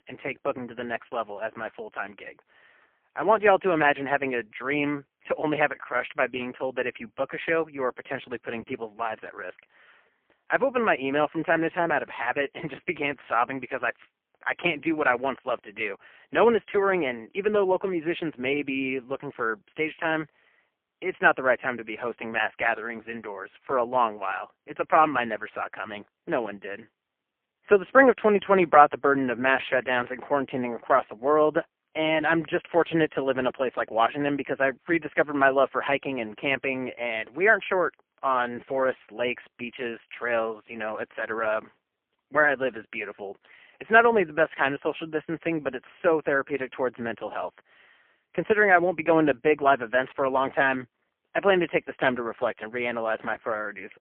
and take booking to the next level as my full time gig. I want y'all to imagine having a dream to only have it crushed by being told that if you book a show, you are potentially putting people's lives at risk. I've opened my email from time to time out of habit and just began sobbing because I, f- I can't do what I once loved to do. No one is touring, and even though local musicians may be looking for stage time, it's not the right time to be hosting mass gatherings indoors for a long while. It's a problem I never saw coming. No one did. So, the spring of 2020 brought the burden of mass shutdowns and quarantining across the world, and I'm just fortunate to live in a place like Washington because I rediscovered my love for hiking and camping, and we aren't short on forests lakes beaches trails you know etc where i live is beautiful it's not only the best kind of social distancing but it's so therapeutic towards mental health considering i won't be going to big live events for a long time i plan to take this time to reflect and reanalyze my priorities